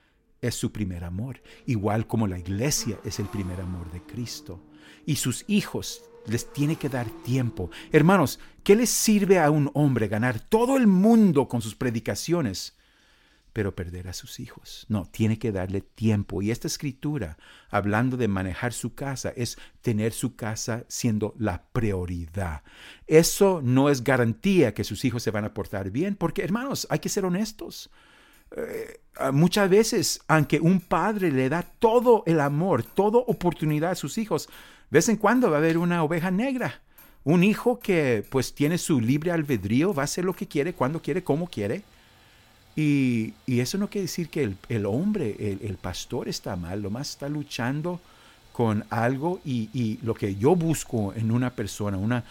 es su primer amor, igual como la iglesia es el primer amor de Cristo. Y sus hijos les tiene que dar tiempo. Hermanos, ¿qué les sirve a un hombre ganar todo el mundo con sus predicaciones? Pero perder a sus hijos. No, tiene que darle tiempo. Y esta escritura, hablando de manejar su casa, es tener su casa siendo la prioridad. Eso no es garantía que sus hijos se van a portar bien. Porque, hermanos, hay que ser honestos. Eh, muchas veces, aunque un padre le da todo el amor, toda oportunidad a sus hijos, de vez en cuando va a haber una oveja negra, un hijo que, pues, tiene su libre albedrío, va a hacer lo que quiere, cuando quiere, cómo quiere. Y, y eso no quiere decir que el, el hombre, el, el pastor, está mal, lo más está luchando con algo. Y, y lo que yo busco en una persona, una,